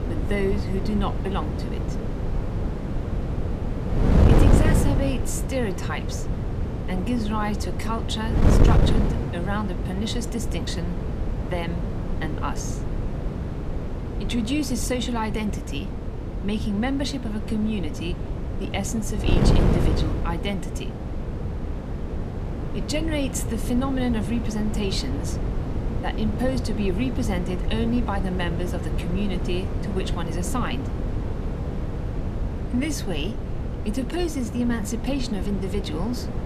with those who do not belong to it. It exacerbates stereotypes and gives rise to a culture structured around a pernicious distinction, them and us. It reduces social identity, making membership of a community the essence of each individual identity. It generates the phenomenon of representations that impose to be represented only by the members of the community to which one is assigned. In this way, it opposes the emancipation of individuals,